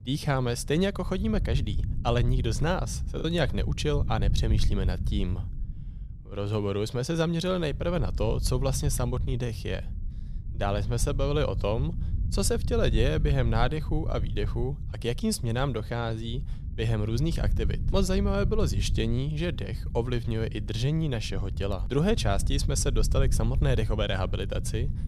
Dýcháme stejně jako chodíme každý, ale nikdo z nás se to nějak neučil a nepřemýšlíme nad tím. V rozhovoru jsme se zaměřili nejprve na to, co vlastně samotný dech je. Dále jsme se bavili o tom, co se v těle děje během nádechu a výdechu a k jakým směnám dochází během různých aktivit. Moc zajímavé bylo zjištění, že dech ovlivňuje i držení našeho těla. V druhé části jsme se dostali k samotné dechové rehabilitaci